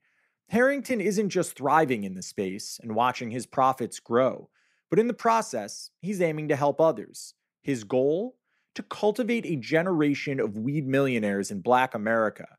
Harrington isn't just thriving in the space and watching his profits grow, but in the process, he's aiming to help others. His goal? To cultivate a generation of weed millionaires in Black America